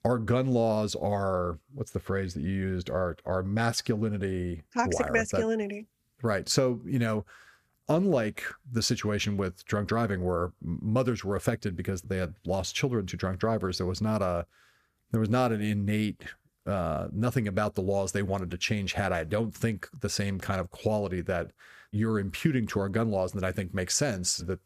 our gun laws are what's the phrase that you used? Are our, our masculinity toxic wire. masculinity? That, right. So you know. Unlike the situation with drunk driving, where mothers were affected because they had lost children to drunk drivers, there was not, a, there was not an innate, uh, nothing about the laws they wanted to change had, I don't think, the same kind of quality that you're imputing to our gun laws that I think makes sense that